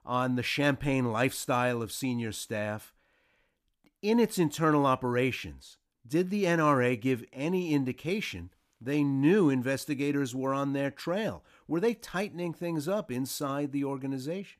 on the champagne lifestyle of senior staff. In its internal operations, did the NRA give any indication they knew investigators were on their trail? Were they tightening things up inside the